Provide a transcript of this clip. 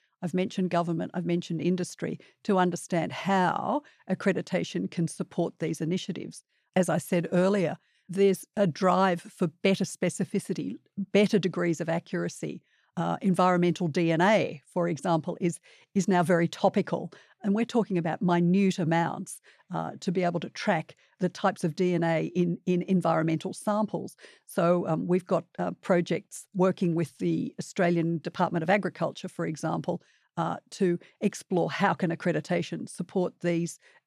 I've mentioned government, I've mentioned industry, to understand how accreditation can support these initiatives. As I said earlier, there's a drive for better specificity, better degrees of accuracy. Uh, environmental DNA, for example, is, is now very topical and we're talking about minute amounts uh, to be able to track the types of dna in, in environmental samples. so um, we've got uh, projects working with the australian department of agriculture, for example, uh, to explore how can accreditation support these,